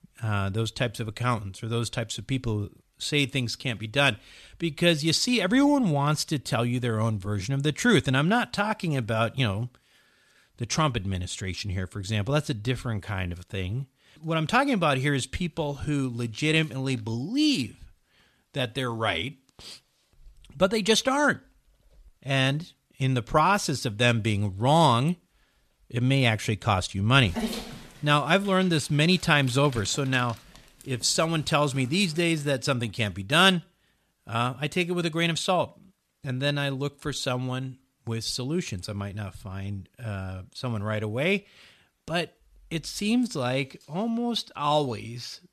those types of accountants or those types of people. Say things can't be done because you see, everyone wants to tell you their own version of the truth. And I'm not talking about, you know, the Trump administration here, for example. That's a different kind of thing. What I'm talking about here is people who legitimately believe that they're right, but they just aren't. And in the process of them being wrong, it may actually cost you money. Now, I've learned this many times over. So now, if someone tells me these days that something can't be done, uh, I take it with a grain of salt and then I look for someone with solutions. I might not find uh, someone right away, but it seems like almost always